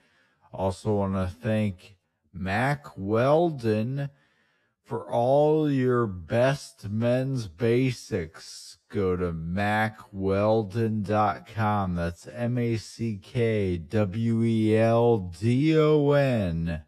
Also, want to thank Mac Weldon for all your best men's basics. Go to MacWeldon.com. That's M A C K W E L D O